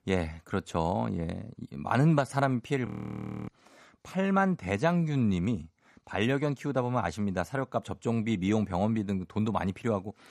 예, 그렇죠. 예, 많은 사람 피해를 팔만 대장균 님이 반려견 키우다 보면 아십니다. 사료값, 접종비, 미용, 병원비 등 돈도 많이 필요하고